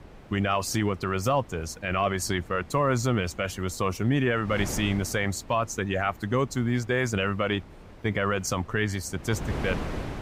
we now see what the result is. And obviously for tourism, especially with social media, everybody's seeing the same spots that you have to go to these days. And everybody, I think I read some crazy statistic that